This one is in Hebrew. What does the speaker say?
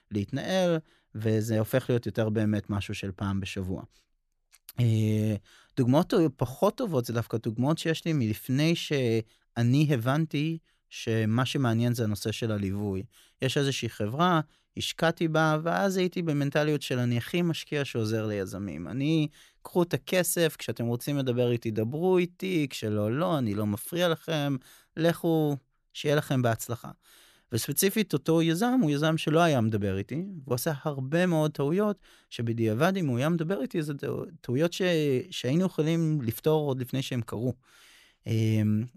להתנהל וזה הופך להיות יותר באמת משהו של פעם בשבוע. אה, דוגמאות טוב, פחות טובות זה דווקא דוגמאות שיש לי מלפני שאני הבנתי שמה שמעניין זה הנושא של הליווי יש איזושהי חברה. השקעתי בה, ואז הייתי במנטליות של אני הכי משקיע שעוזר ליזמים. אני, קחו את הכסף, כשאתם רוצים לדבר איתי, דברו איתי, כשלא, לא, אני לא מפריע לכם, לכו, שיהיה לכם בהצלחה. וספציפית אותו יזם, הוא יזם שלא היה מדבר איתי, והוא עשה הרבה מאוד טעויות, שבדיעבד אם הוא היה מדבר איתי, זה טעויות ש... שהיינו יכולים לפתור עוד לפני שהם קרו.